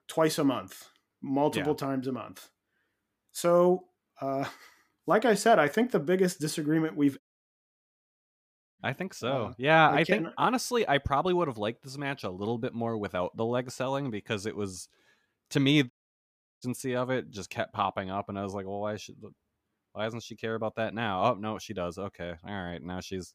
twice a month multiple yeah. times a month so uh, like i said i think the biggest disagreement we've i think so uh, yeah i can't... think honestly i probably would have liked this match a little bit more without the leg selling because it was to me the inconsistency of it just kept popping up and i was like well why should why doesn't she care about that now oh no she does okay all right now she's